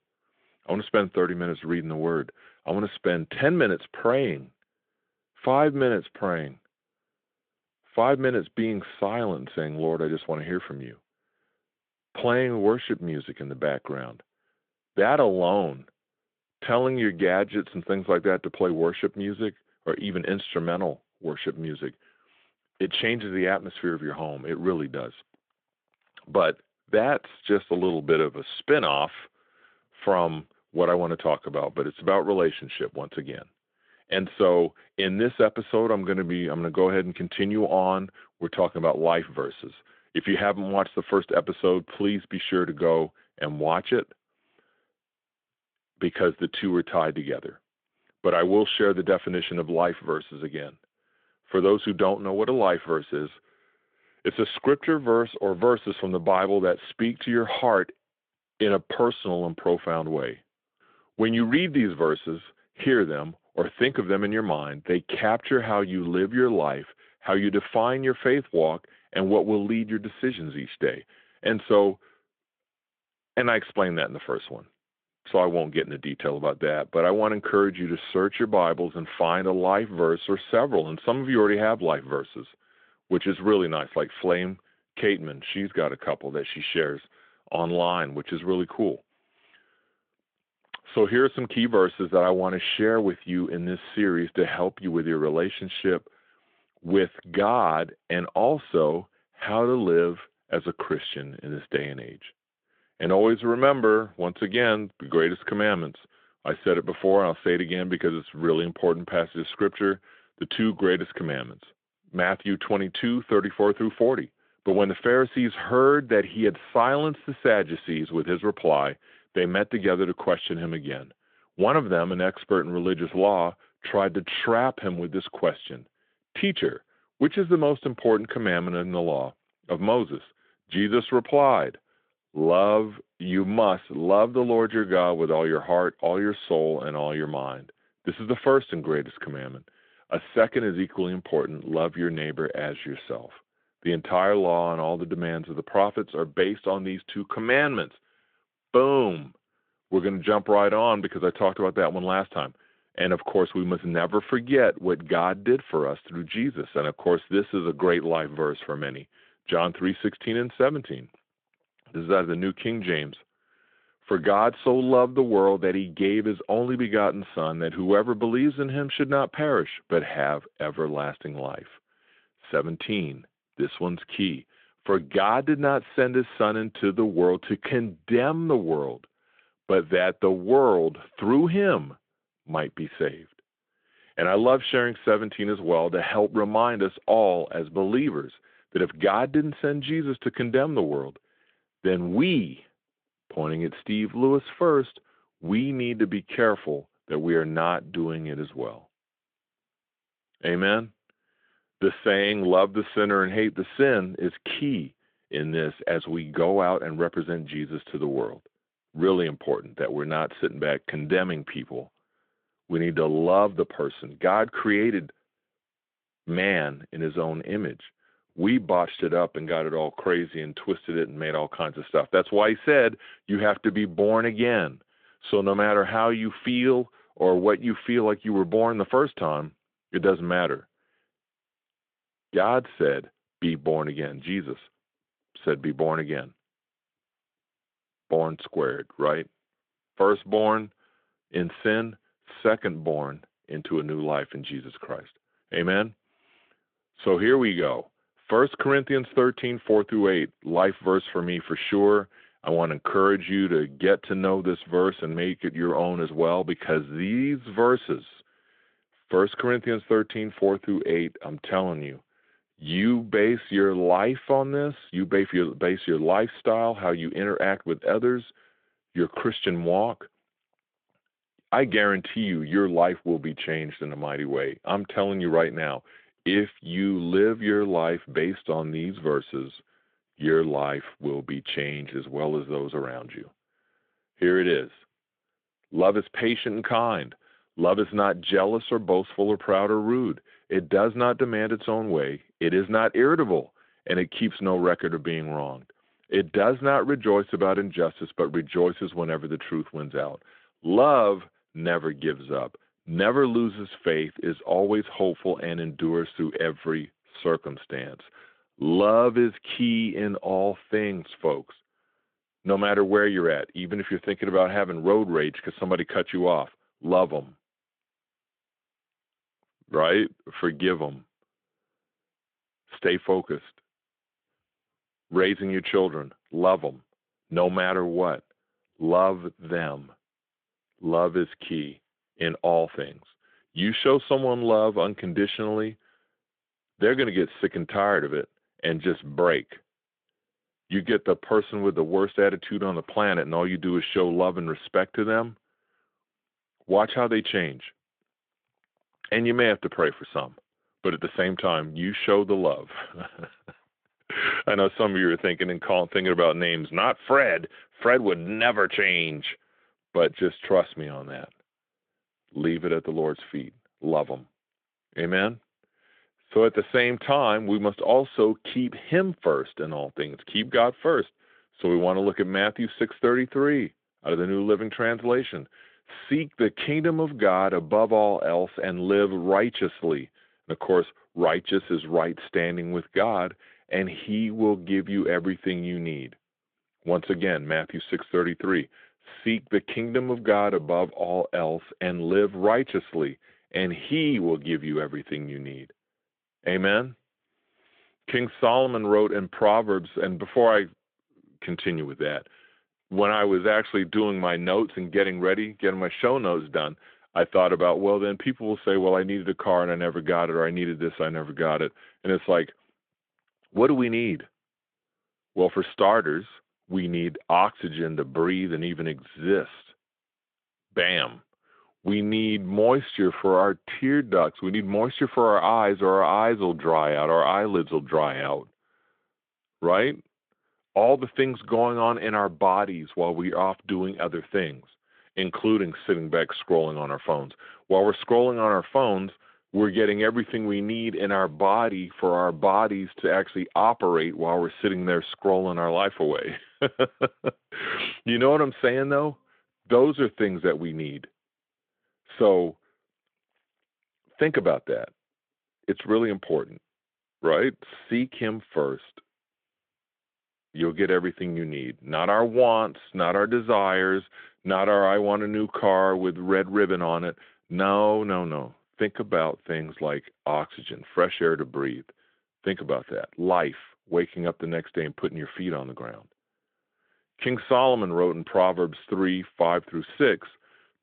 I want to spend 30 minutes reading the word. I want to spend 10 minutes praying. 5 minutes praying. 5 minutes being silent saying, "Lord, I just want to hear from you." Playing worship music in the background. That alone telling your gadgets and things like that to play worship music or even instrumental worship music, it changes the atmosphere of your home. It really does. But that's just a little bit of a spinoff from what I want to talk about. But it's about relationship once again. And so in this episode, I'm gonna be, I'm gonna go ahead and continue on. We're talking about life versus. If you haven't watched the first episode, please be sure to go and watch it because the two are tied together. But I will share the definition of life verses again. For those who don't know what a life verse is, it's a scripture verse or verses from the Bible that speak to your heart in a personal and profound way. When you read these verses, hear them, or think of them in your mind, they capture how you live your life, how you define your faith walk, and what will lead your decisions each day. And so, and I explained that in the first one so i won't get into detail about that but i want to encourage you to search your bibles and find a life verse or several and some of you already have life verses which is really nice like flame caitman she's got a couple that she shares online which is really cool so here are some key verses that i want to share with you in this series to help you with your relationship with god and also how to live as a christian in this day and age and always remember once again the greatest commandments i said it before and i'll say it again because it's a really important passage of scripture the two greatest commandments matthew twenty two thirty four through forty. but when the pharisees heard that he had silenced the sadducees with his reply they met together to question him again one of them an expert in religious law tried to trap him with this question teacher which is the most important commandment in the law of moses jesus replied. Love you must love the Lord your God with all your heart, all your soul and all your mind. This is the first and greatest commandment. A second is equally important, love your neighbor as yourself. The entire law and all the demands of the prophets are based on these two commandments. Boom. We're going to jump right on because I talked about that one last time. And of course, we must never forget what God did for us through Jesus, and of course, this is a great life verse for many. John 3:16 and 17. This is out of the New King James. For God so loved the world that he gave his only begotten Son, that whoever believes in him should not perish, but have everlasting life. 17. This one's key. For God did not send his Son into the world to condemn the world, but that the world through him might be saved. And I love sharing 17 as well to help remind us all as believers that if God didn't send Jesus to condemn the world, then we, pointing at Steve Lewis first, we need to be careful that we are not doing it as well. Amen? The saying, love the sinner and hate the sin, is key in this as we go out and represent Jesus to the world. Really important that we're not sitting back condemning people. We need to love the person. God created man in his own image. We botched it up and got it all crazy and twisted it and made all kinds of stuff. That's why he said you have to be born again. So, no matter how you feel or what you feel like you were born the first time, it doesn't matter. God said, Be born again. Jesus said, Be born again. Born squared, right? First born in sin, second born into a new life in Jesus Christ. Amen? So, here we go. 1 Corinthians 13, 4 through 8, life verse for me for sure. I want to encourage you to get to know this verse and make it your own as well because these verses, 1 Corinthians 13, 4 through 8, I'm telling you, you base your life on this, you base your, base your lifestyle, how you interact with others, your Christian walk. I guarantee you, your life will be changed in a mighty way. I'm telling you right now. If you live your life based on these verses, your life will be changed as well as those around you. Here it is Love is patient and kind. Love is not jealous or boastful or proud or rude. It does not demand its own way. It is not irritable and it keeps no record of being wronged. It does not rejoice about injustice but rejoices whenever the truth wins out. Love never gives up never loses faith is always hopeful and endures through every circumstance love is key in all things folks no matter where you're at even if you're thinking about having road rage cuz somebody cut you off love them right forgive them stay focused raising your children love them no matter what love them love is key in all things. You show someone love unconditionally, they're gonna get sick and tired of it and just break. You get the person with the worst attitude on the planet, and all you do is show love and respect to them. Watch how they change. And you may have to pray for some, but at the same time, you show the love. I know some of you are thinking and calling, thinking about names, not Fred. Fred would never change. But just trust me on that leave it at the lord's feet love him amen so at the same time we must also keep him first in all things keep god first so we want to look at Matthew 6:33 out of the new living translation seek the kingdom of god above all else and live righteously and of course righteous is right standing with god and he will give you everything you need once again Matthew 6:33 Seek the kingdom of God above all else and live righteously, and he will give you everything you need. Amen. King Solomon wrote in Proverbs, and before I continue with that, when I was actually doing my notes and getting ready, getting my show notes done, I thought about, well, then people will say, well, I needed a car and I never got it, or I needed this, I never got it. And it's like, what do we need? Well, for starters, we need oxygen to breathe and even exist. Bam. We need moisture for our tear ducts. We need moisture for our eyes, or our eyes will dry out. Our eyelids will dry out. Right? All the things going on in our bodies while we're off doing other things, including sitting back scrolling on our phones. While we're scrolling on our phones, we're getting everything we need in our body for our bodies to actually operate while we're sitting there scrolling our life away. you know what I'm saying, though? Those are things that we need. So think about that. It's really important, right? Seek him first. You'll get everything you need. Not our wants, not our desires, not our I want a new car with red ribbon on it. No, no, no. Think about things like oxygen, fresh air to breathe. Think about that. Life, waking up the next day and putting your feet on the ground. King Solomon wrote in Proverbs 3 5 through 6